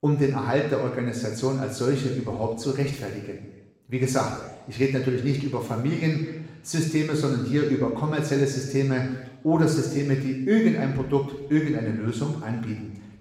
um den Erhalt der Organisation als solche überhaupt zu rechtfertigen. Wie gesagt, ich rede natürlich nicht über Familiensysteme, sondern hier über kommerzielle Systeme oder Systeme, die irgendein Produkt, irgendeine Lösung anbieten.